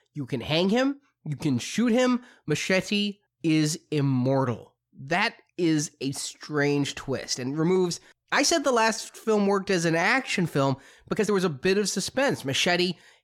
you can hang him you can shoot him machete is immortal that is a strange twist and removes I said the last film worked as an action film because there was a bit of suspense. Machete